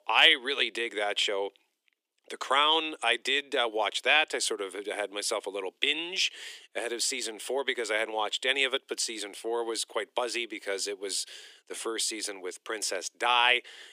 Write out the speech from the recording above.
I really dig that show. The Crown, I did uh, watch that. I sort of had myself a little binge ahead of season four because I hadn't watched any of it. But season four was quite buzzy because it was the first season with Princess Di.